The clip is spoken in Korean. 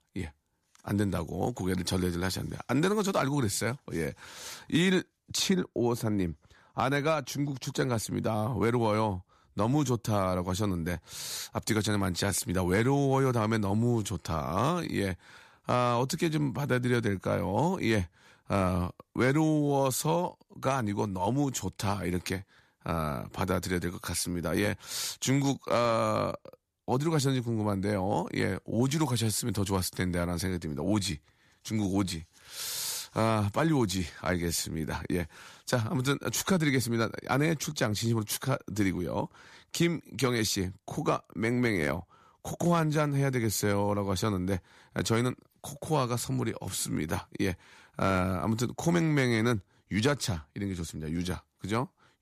예, 안 된다고, 고개를 절레절레 하셨는데, 안 되는 건 저도 알고 그랬어요. 예. 17554님, 아내가 중국 출장 갔습니다. 외로워요. 너무 좋다. 라고 하셨는데, 앞뒤가 전혀 많지 않습니다. 외로워요. 다음에 너무 좋다. 예, 아, 어떻게 좀 받아들여야 될까요? 예. 어, 아, 외로워서,가 아니고, 너무 좋다. 이렇게, 아, 받아들여야 될것 같습니다. 예. 중국, 어, 아, 어디로 가셨는지 궁금한데요. 예. 오지로 가셨으면 더 좋았을 텐데, 라는 생각이 듭니다. 오지. 중국 오지. 아, 빨리 오지. 알겠습니다. 예. 자, 아무튼 축하드리겠습니다. 아내의 출장, 진심으로 축하드리고요. 김경혜씨, 코가 맹맹해요. 코코아 한잔 해야 되겠어요. 라고 하셨는데 저희는 코코아가 선물이 없습니다. 예, 아무튼 코맹맹에는 유자차 이런 게 좋습니다. 유자. 그죠?